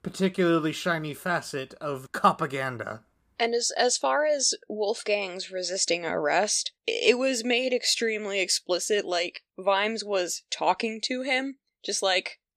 particularly shiny facet of propaganda. And as as far as Wolfgang's resisting arrest, it was made extremely explicit. Like Vimes was talking to him, just like,